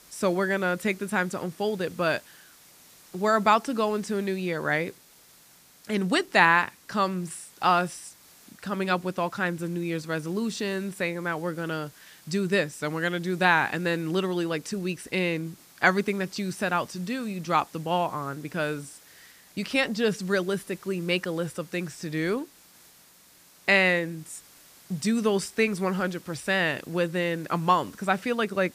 So we're gonna take the time to unfold it, but we're about to go into a new year, right? And with that comes us coming up with all kinds of new year's resolutions, saying that we're gonna do this and we're gonna do that. And then, literally, like two weeks in, everything that you set out to do you drop the ball on because you can't just realistically make a list of things to do and do those things 100% within a month because i feel like